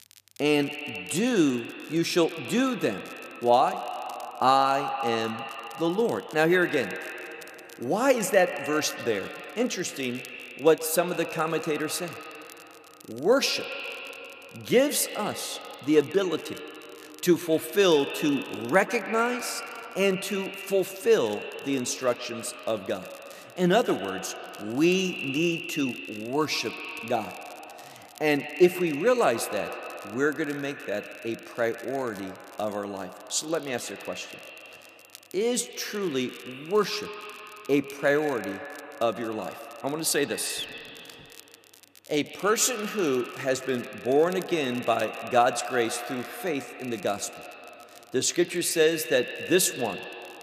and do you shall do them. Why? I am the Lord. Now, here again, why is that verse there? Interesting what some of the commentators say. Worship gives us the ability to fulfill, to recognize, and to fulfill the instructions of God. In other words, we need to worship God. And if we realize that, we're going to make that a priority of our life. So let me ask you a question. Is truly worship a priority of your life? I want to say this. A person who has been born again by God's grace through faith in the gospel. The scripture says that this one